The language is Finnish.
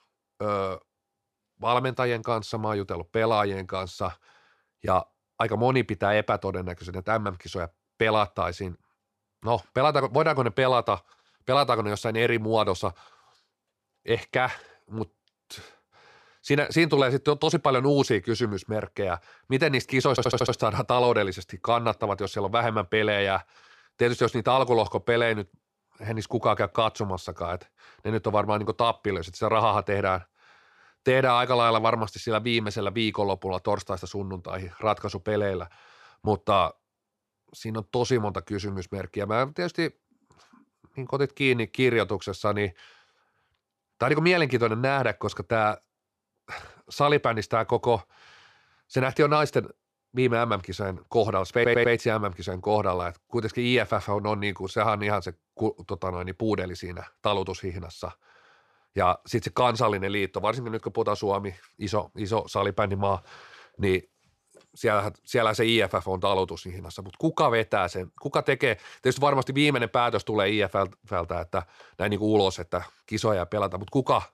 ö, valmentajien kanssa, mä oon jutellut pelaajien kanssa ja aika moni pitää epätodennäköisenä, että MM-kisoja pelattaisiin, no voidaanko ne pelata, pelataanko ne jossain eri muodossa, ehkä, mutta siinä, siinä tulee sitten to- tosi paljon uusia kysymysmerkkejä, miten niistä kisoista saadaan taloudellisesti kannattavat, jos siellä on vähemmän pelejä tietysti jos niitä alkulohkopelejä nyt, he niissä kukaan käy katsomassakaan, että ne nyt on varmaan niinku että se rahaa tehdään, tehdään aika lailla varmasti sillä viimeisellä viikonlopulla torstaista sunnuntaihin ratkaisupeleillä, mutta siinä on tosi monta kysymysmerkkiä. Mä tietysti, niin kotit kiinni kirjoituksessa, niin tämä on niin mielenkiintoinen nähdä, koska tämä tämä koko, se nähtiin jo naisten, viime MM-kisojen kohdalla, Sveitsi mm kohdalla, että kuitenkin IFF on, on niinku, sehän ihan se tuota noin, puudeli siinä talutushihnassa. Ja sitten se kansallinen liitto, varsinkin nyt kun puhutaan Suomi, iso, iso niin siellä, siellä, se IFF on talutushihnassa. Mutta kuka vetää sen? Kuka tekee? Tietysti varmasti viimeinen päätös tulee IFFltä, että näin niinku ulos, että kisoja pelata, mutta kuka